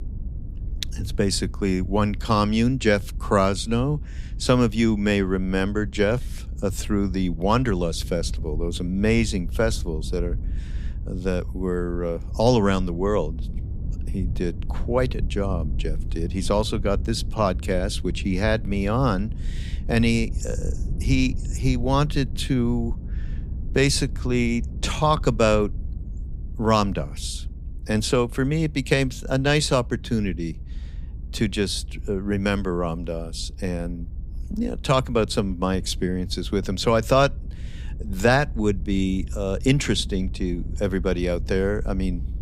it's basically one commune jeff krasno some of you may remember jeff uh, through the wanderlust festival those amazing festivals that are that were uh, all around the world. He did quite a job. Jeff did. He's also got this podcast, which he had me on, and he uh, he he wanted to basically talk about Ramdas, and so for me it became a nice opportunity to just uh, remember Ramdas and you know, talk about some of my experiences with him. So I thought. That would be uh, interesting to everybody out there. I mean,